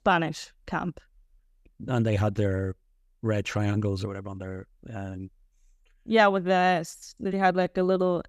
camp. And they had their red triangles or whatever on their. Um... Yeah, with the S, they had like a little